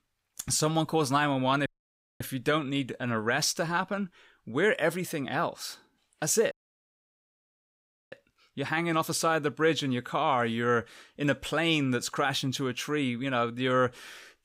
someone calls 911, if you don't need an arrest to happen, we're everything else. That's it. You're hanging off the side of the bridge in your car. You're in a plane that's crashing to a tree. You know, you're,